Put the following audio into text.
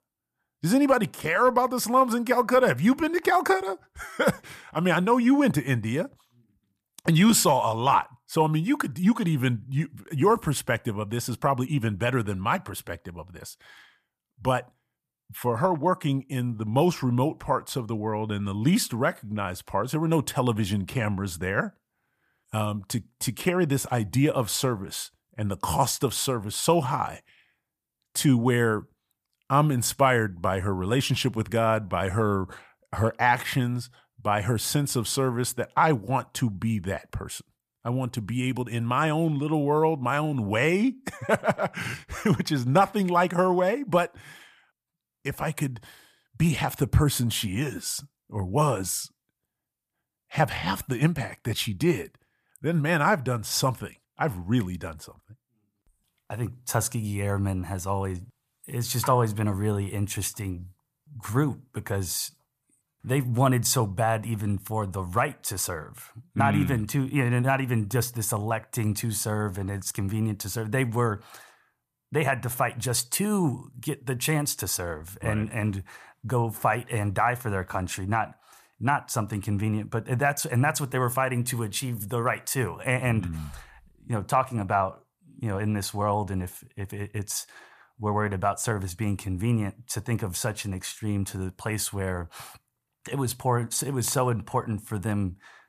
Does anybody care about the slums in Calcutta? Have you been to Calcutta? I mean, I know you went to India. And you saw a lot, so I mean, you could you could even you, your perspective of this is probably even better than my perspective of this. But for her working in the most remote parts of the world and the least recognized parts, there were no television cameras there um, to to carry this idea of service and the cost of service so high to where I'm inspired by her relationship with God by her her actions by her sense of service that I want to be that person. I want to be able to, in my own little world, my own way, which is nothing like her way, but if I could be half the person she is or was, have half the impact that she did, then man, I've done something. I've really done something. I think Tuskegee Airmen has always it's just always been a really interesting group because they wanted so bad even for the right to serve. Not mm-hmm. even to you know, not even just this electing to serve and it's convenient to serve. They were they had to fight just to get the chance to serve and, right. and go fight and die for their country. Not not something convenient, but that's and that's what they were fighting to achieve the right to. And mm-hmm. you know, talking about, you know, in this world and if if it's we're worried about service being convenient, to think of such an extreme to the place where it was poor, it was so important for them